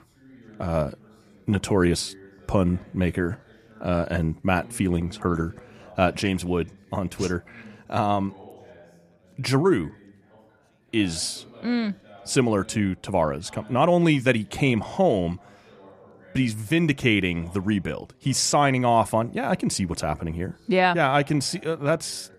a uh, notorious pun maker. Uh, and Matt Feelings Herder, uh, James Wood on Twitter. Jeru um, is mm. similar to Tavares. Not only that he came home, but he's vindicating the rebuild. He's signing off on, yeah, I can see what's happening here. Yeah. Yeah, I can see uh, that's